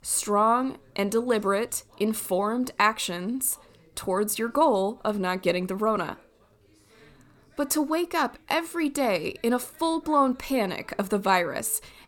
strong and deliberate informed actions towards your goal of not getting the Rona. But to wake up every day in a full blown panic of the virus